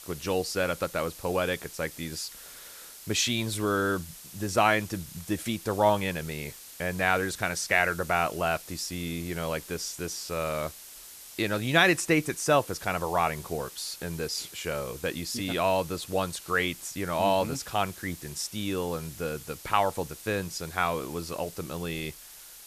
what Joel said, I thought that was poetic. It's like these machines were designed to defeat the wrong enemy and now they're just kind of scattered about left you see you know like this this uh you know the United States itself is kind of a rotting corpse in this show that you see yeah. all this once great you know mm-hmm. all this concrete and steel and the the powerful defense and how it was ultimately